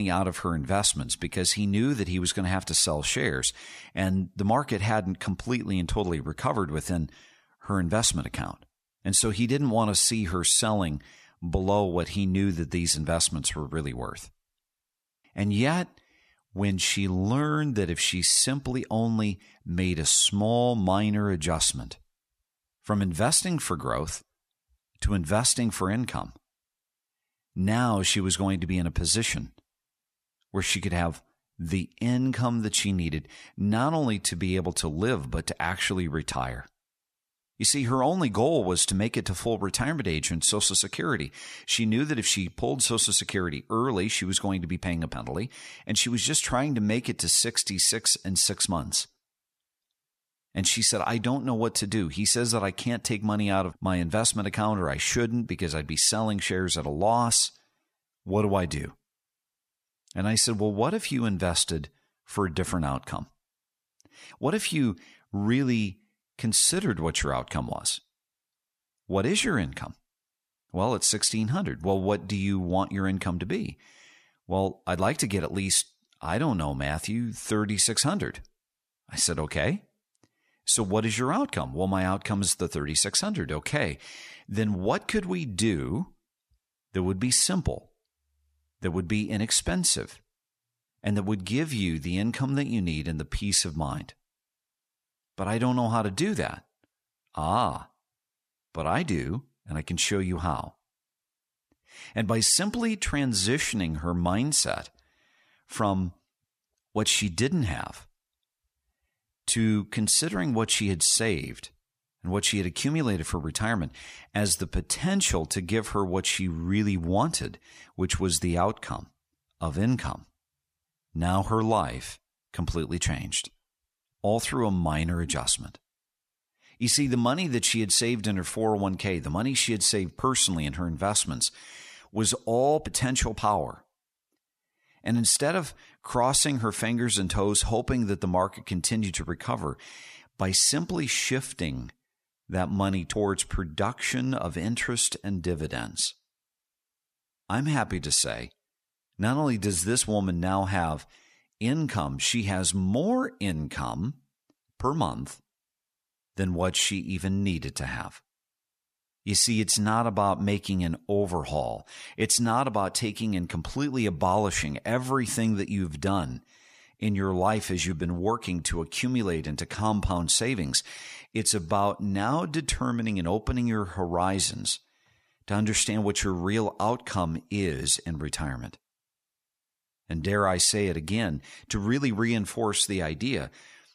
out of her investments because he knew that he was going to have to sell shares and the market hadn't completely and totally recovered within her investment account. And so he didn't want to see her selling below what he knew that these investments were really worth. And yet, when she learned that if she simply only made a small minor adjustment, from investing for growth to investing for income now she was going to be in a position where she could have the income that she needed not only to be able to live but to actually retire you see her only goal was to make it to full retirement age and social security she knew that if she pulled social security early she was going to be paying a penalty and she was just trying to make it to 66 and 6 months and she said i don't know what to do he says that i can't take money out of my investment account or i shouldn't because i'd be selling shares at a loss what do i do and i said well what if you invested for a different outcome what if you really considered what your outcome was what is your income well it's 1600 well what do you want your income to be well i'd like to get at least i don't know matthew 3600 i said okay so what is your outcome? Well, my outcome is the 3600. Okay. Then what could we do that would be simple, that would be inexpensive and that would give you the income that you need and the peace of mind? But I don't know how to do that. Ah, but I do. And I can show you how. And by simply transitioning her mindset from what she didn't have, to considering what she had saved and what she had accumulated for retirement as the potential to give her what she really wanted, which was the outcome of income. Now her life completely changed all through a minor adjustment. You see, the money that she had saved in her 401k, the money she had saved personally in her investments was all potential power and instead of crossing her fingers and toes hoping that the market continue to recover by simply shifting that money towards production of interest and dividends i'm happy to say not only does this woman now have income she has more income per month than what she even needed to have you see it's not about making an overhaul. It's not about taking and completely abolishing everything that you've done in your life as you've been working to accumulate and to compound savings. It's about now determining and opening your horizons to understand what your real outcome is in retirement. And dare I say it again to really reinforce the idea,